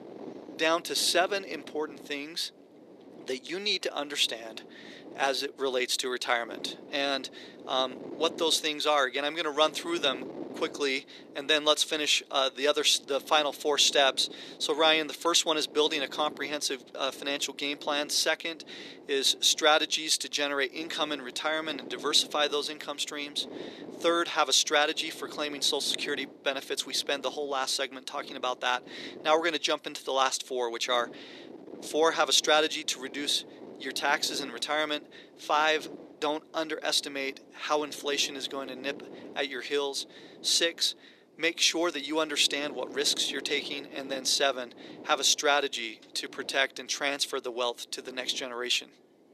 down to seven important things that you need to understand as it relates to retirement and um, what those things are. Again, I'm going to run through them. Quickly, and then let's finish uh, the other, the final four steps. So, Ryan, the first one is building a comprehensive uh, financial game plan. Second is strategies to generate income in retirement and diversify those income streams. Third, have a strategy for claiming Social Security benefits. We spent the whole last segment talking about that. Now we're going to jump into the last four, which are four, have a strategy to reduce your taxes in retirement. Five, don't underestimate how inflation is going to nip at your heels. Six, make sure that you understand what risks you're taking, and then seven, have a strategy to protect and transfer the wealth to the next generation.